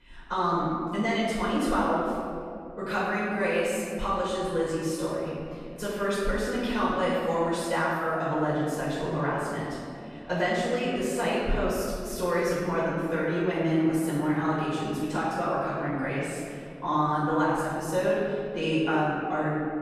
Um, and then in 2012, Recovering Grace publishes Lizzie's story. It's a first person account by a former staffer of alleged sexual harassment. Eventually, the site posts stories of more than 30 women with similar allegations. We talked about Recovering Grace on the last episode. They um, are.